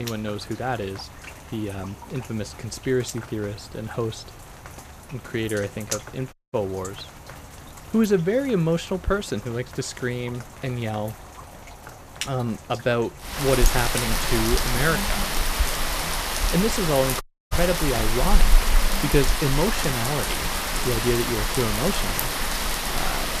knows who that is, the um, infamous conspiracy theorist and host and creator, I think, of Infowars, who is a very emotional person who likes to scream and yell um, about what is happening to America. And this is all incredibly ironic because emotionality, the idea that you are too emotional,